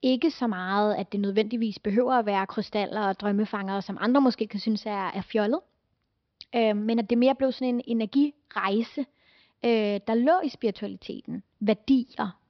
ikke så meget, at det nødvendigvis behøver at være krystaller og drømmefangere, som andre måske kan synes er, er fjollet. Øhm, men at det mere blev sådan en energirejse, øh, der lå i spiritualiteten. Værdier,